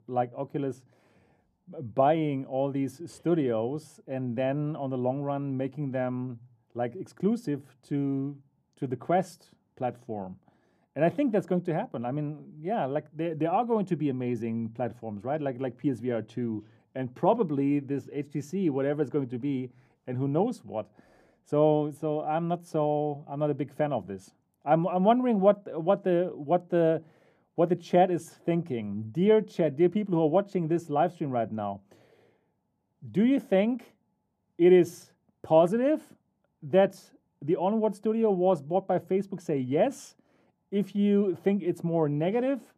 like Oculus buying all these studios and then on the long run making them like exclusive to to the Quest platform. And I think that's going to happen. I mean, yeah, like there, there are going to be amazing platforms, right? Like like PSVR2 and probably this HTC, whatever it's going to be, and who knows what. So so I'm not so I'm not a big fan of this. I'm I'm wondering what, what the what the what the chat is thinking. Dear chat, dear people who are watching this live stream right now. Do you think it is positive that the Onward Studio was bought by Facebook? Say yes if you think it's more negative,